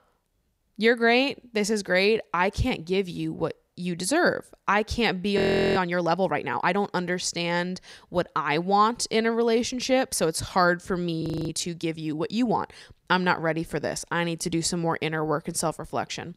You're great. This is great. I can't give you what you deserve. I can't be on your level right now. I don't understand what I want in a relationship. So it's hard for me to give you what you want. I'm not ready for this. I need to do some more inner work and self reflection.